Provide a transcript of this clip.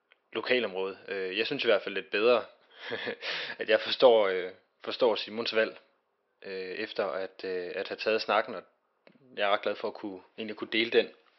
område. Jeg synes i hvert fald lidt bedre, at jeg forstår, forstår Simons valg efter at, at have taget snakken, og jeg er glad for at kunne, kunne dele den